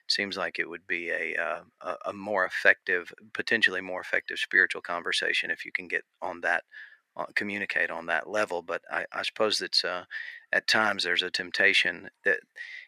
seems like it would be a, uh, a more effective, potentially more effective spiritual conversation if you can get on that, uh, communicate on that level. but i, I suppose it's, uh, at times there's a temptation that